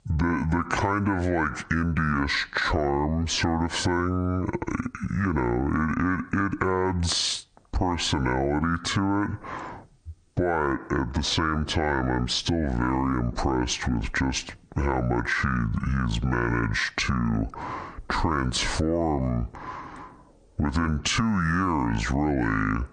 the the kind of like indie-ish charm sort of thing, you know, it, it, it adds personality to it. But at the same time I'm still very impressed with just how much he, he's managed to transform within two years really